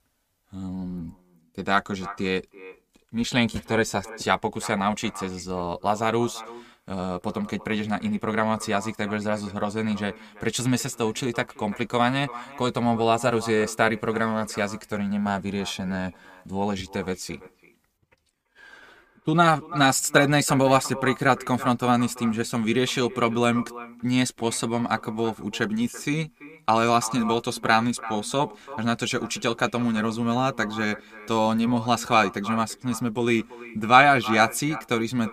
Teda akože tie myšlienky, ktoré sa ťa pokusia naučiť cez Lazarus, potom keď prejdeš na iný programovací jazyk, tak budeš zrazu zhrozený, že prečo sme sa to učili tak komplikovane, kvôli tomu bol Lazarus je starý programovací jazyk, ktorý nemá vyriešené dôležité veci. Tu na, na strednej som bol vlastne prvýkrát konfrontovaný s tým, že som vyriešil problém nie spôsobom, ako bol v učebnici, ale vlastne bol to správny spôsob, až na to, že učiteľka tomu nerozumela, takže to nemohla schváliť. Takže vlastne sme boli dvaja žiaci, ktorí sme